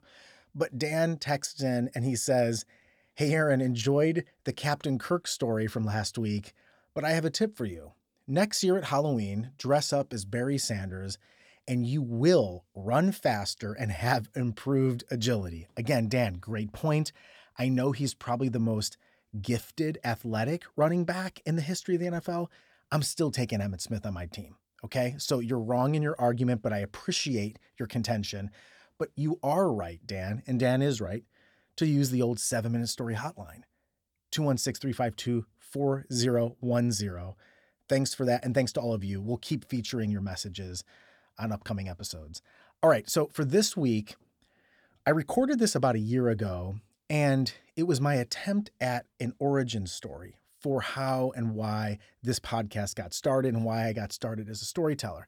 But Dan texts in and he says, Hey, Aaron, enjoyed the Captain Kirk story from last week, but I have a tip for you. Next year at Halloween, dress up as Barry Sanders and you will run faster and have improved agility. Again, Dan, great point. I know he's probably the most gifted athletic running back in the history of the NFL. I'm still taking Emmett Smith on my team. Okay, so you're wrong in your argument, but I appreciate your contention. But you are right, Dan, and Dan is right to use the old seven minute story hotline 216 352 4010. Thanks for that. And thanks to all of you. We'll keep featuring your messages on upcoming episodes. All right. So, for this week, I recorded this about a year ago, and it was my attempt at an origin story for how and why this podcast got started and why I got started as a storyteller.